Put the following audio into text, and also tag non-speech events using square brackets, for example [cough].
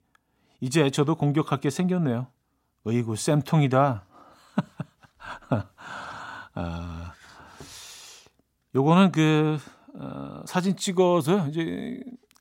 이제 저도 공격할 게 생겼네요. 어이구 쌤통이다. [laughs] 아. 이거는그 어, 사진 찍어서 이제